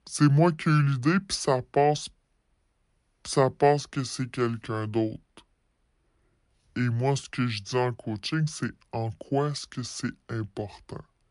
C'est moi qui ai eu l'idée, puis ça passe, ça passe que c'est quelqu'un d'autre. Et moi, ce que je dis en coaching, c'est en quoi est-ce que c'est important?